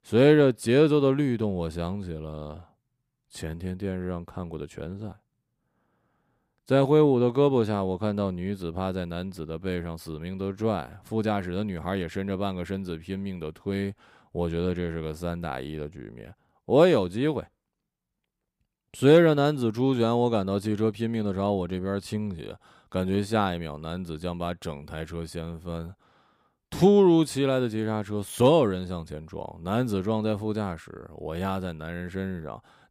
随着节奏的律动，我想起了。前天电视上看过的拳赛，在挥舞的胳膊下，我看到女子趴在男子的背上死命的拽，副驾驶的女孩也伸着半个身子拼命地推。我觉得这是个三打一的局面，我有机会。随着男子出拳，我感到汽车拼命地朝我这边倾斜，感觉下一秒男子将把整台车掀翻。突如其来的急刹车，所有人向前撞。男子撞在副驾驶，我压在男人身上